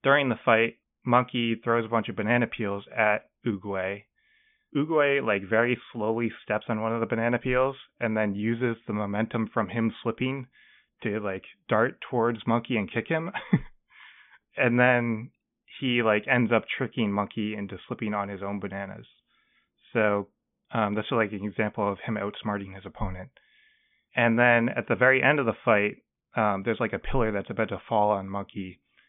during the fight monkey throws a bunch of banana peels at Ugwe Ugwe like very slowly steps on one of the banana peels and then uses the momentum from him slipping to like dart towards monkey and kick him and then he like ends up tricking monkey into slipping on his own bananas so um this is like an example of him outsmarting his opponent and then at the very end of the fight um, there's like a pillar that's about to fall on monkey